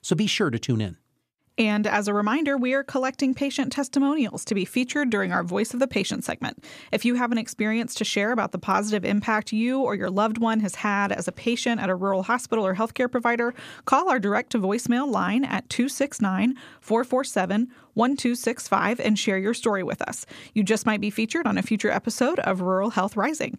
So be sure to tune in and as a reminder we are collecting patient testimonials to be featured during our voice of the patient segment if you have an experience to share about the positive impact you or your loved one has had as a patient at a rural hospital or healthcare provider call our direct to voicemail line at 269-447- 1265 and share your story with us you just might be featured on a future episode of rural health rising